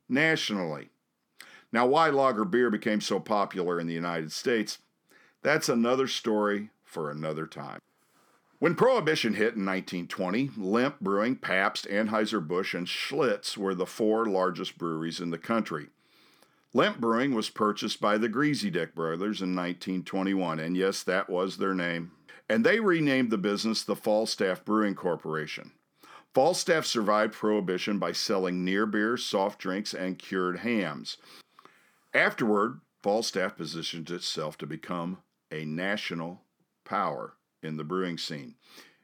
nationally. Now, why lager beer became so popular in the United States, that's another story for another time. When Prohibition hit in 1920, Limp Brewing, Pabst, Anheuser-Busch, and Schlitz were the four largest breweries in the country. Limp Brewing was purchased by the Greasy Dick Brothers in 1921, and yes, that was their name, and they renamed the business the Falstaff Brewing Corporation. Falstaff survived Prohibition by selling near beer, soft drinks, and cured hams. Afterward, Falstaff positioned itself to become a national power. In the brewing scene.